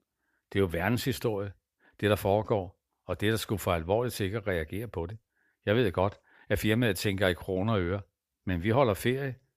Det er jo verdenshistorie, det der foregår, og det der skulle for alvorligt til ikke at reagere på det. Jeg ved godt, at firmaet tænker i kroner og øre, men vi holder ferie,